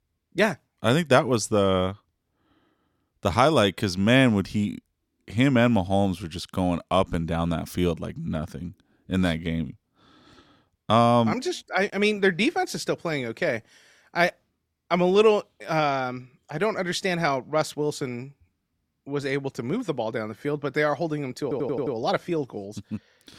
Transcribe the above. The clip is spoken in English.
Yeah, I think that was the the highlight. Because man, would he, him and Mahomes were just going up and down that field like nothing in that game. Um, I'm just. I, I mean, their defense is still playing okay. I I'm a little. um I don't understand how Russ Wilson. Was able to move the ball down the field, but they are holding them to a lot of field goals.